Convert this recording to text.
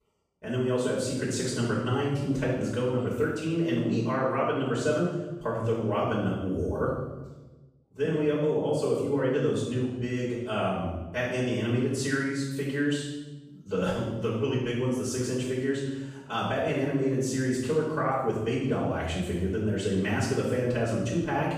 and then we also have secret six number 19 titans go number 13 and we are robin number 7 part of the robin war then we oh also if you are into those new big um, batman the animated series figures the, the really big ones the six inch figures uh, batman animated series killer croc with baby doll action figure then there's a mask of the phantasm 2 pack